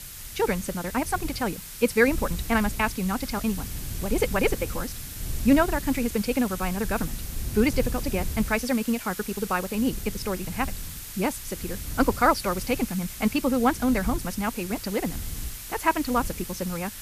"Children," said mother, "i have something to tell you. it's very important and i must ask you not to tell anyone." "What is it? what is it?" they chorused. "you know that our country has been taken over by another government. food is difficult to get and prices are making it hard for people to buy what they need, if the stores even have it." Yes, said peter. Uncle Carl's store was taken from him and people who once owned their homes must now pay rent to live in them. That's happened to lots of people, said Maria.